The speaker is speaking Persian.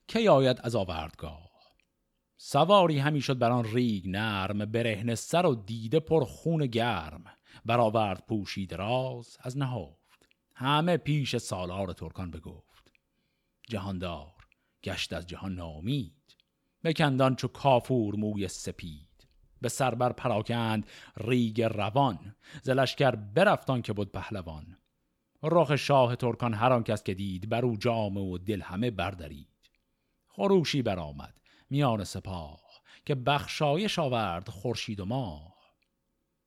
که یاید از آوردگاه سواری همیشد شد بران ریگ نرم برهن سر و دیده پر خون گرم بر آورد پوشید راز از نهافت همه پیش سالار ترکان بگفت جهاندار گشت از جهان نامید بکندان چو کافور موی سپید به سربر پراکند ریگ روان زلشکر برفتان که بود پهلوان رخ شاه ترکان هر کس که دید بر او جام و دل همه بردارید خروشی برآمد میان سپاه که بخشایش آورد خورشید و ماه